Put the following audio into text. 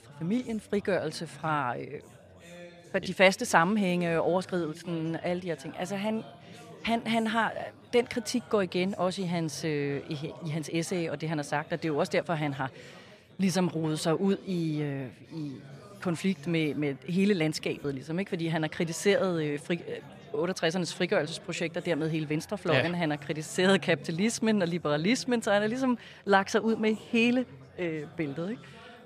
fra familien, frigørelse fra, øh, fra de faste sammenhænge, overskridelsen, alle de her ting. Altså, han, han, han har... den kritik går igen også i hans, øh, i hans essay og det, han har sagt, og det er jo også derfor, han har ligesom rodet sig ud i, øh, i konflikt med, med hele landskabet, ligesom, ikke? fordi han har kritiseret... Øh, fri... 68'ernes frigørelsesprojekt, og dermed hele Venstrefløjen. Ja. Han har kritiseret kapitalismen og liberalismen, så han har ligesom lagt sig ud med hele øh, billedet, ikke? Mm.